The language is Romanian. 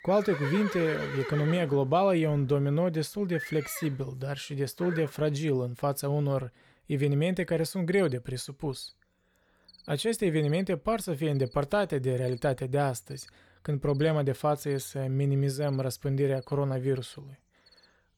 Cu alte cuvinte, economia globală e un domino destul de flexibil, dar și destul de fragil în fața unor evenimente care sunt greu de presupus. Aceste evenimente par să fie îndepărtate de realitatea de astăzi, când problema de față e să minimizăm răspândirea coronavirusului.